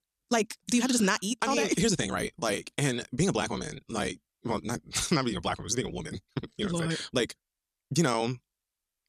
Like, do you have to just not eat? All I mean, day? here's the thing, right? Like, and being a black woman, like. Well, not, not being a black woman, just being a woman. you know what Lord. I'm saying? Like, you know,